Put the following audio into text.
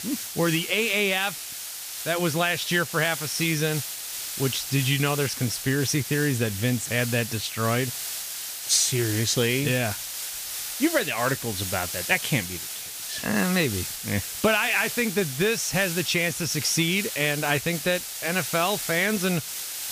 Where the AAF that was last year for half a season, which did you know there's conspiracy theories that Vince had that destroyed? Seriously? Yeah you've read the articles about that. that can't be the case. Uh, maybe. Yeah. but I, I think that this has the chance to succeed, and i think that nfl fans and